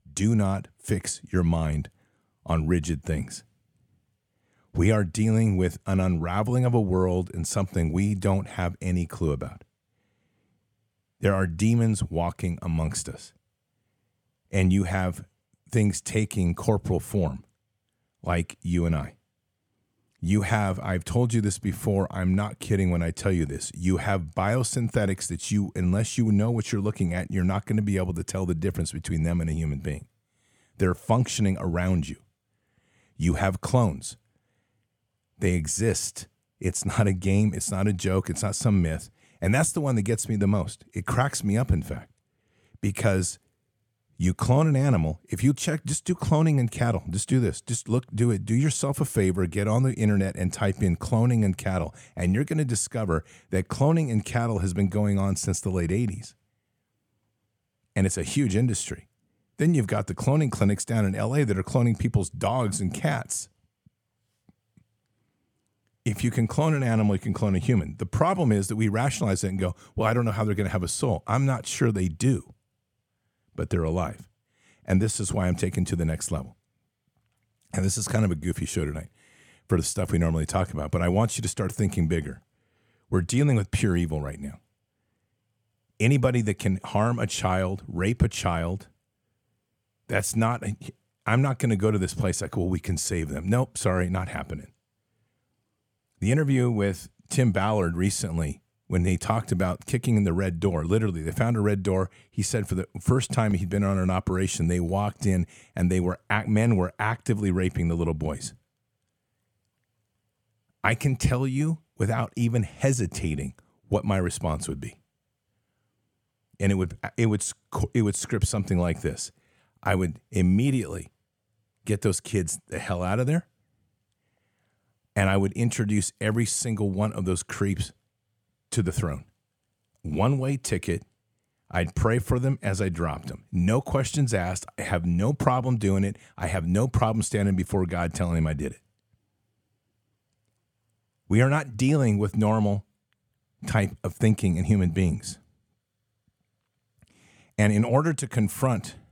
do not fix your mind on rigid things. We are dealing with an unraveling of a world and something we don't have any clue about. There are demons walking amongst us, and you have things taking corporal form, like you and I. You have, I've told you this before, I'm not kidding when I tell you this. You have biosynthetics that you, unless you know what you're looking at, you're not going to be able to tell the difference between them and a human being. They're functioning around you. You have clones, they exist. It's not a game, it's not a joke, it's not some myth. And that's the one that gets me the most. It cracks me up, in fact, because you clone an animal if you check just do cloning and cattle just do this just look do it do yourself a favor get on the internet and type in cloning and cattle and you're going to discover that cloning in cattle has been going on since the late 80s and it's a huge industry then you've got the cloning clinics down in LA that are cloning people's dogs and cats if you can clone an animal you can clone a human the problem is that we rationalize it and go well i don't know how they're going to have a soul i'm not sure they do but they're alive. And this is why I'm taken to the next level. And this is kind of a goofy show tonight for the stuff we normally talk about. But I want you to start thinking bigger. We're dealing with pure evil right now. Anybody that can harm a child, rape a child, that's not a, I'm not going to go to this place like, well, we can save them. Nope, sorry, not happening. The interview with Tim Ballard recently, when they talked about kicking in the red door literally they found a red door he said for the first time he'd been on an operation they walked in and they were men were actively raping the little boys i can tell you without even hesitating what my response would be and it would it would it would script something like this i would immediately get those kids the hell out of there and i would introduce every single one of those creeps to the throne. One way ticket. I'd pray for them as I dropped them. No questions asked. I have no problem doing it. I have no problem standing before God telling him I did it. We are not dealing with normal type of thinking in human beings. And in order to confront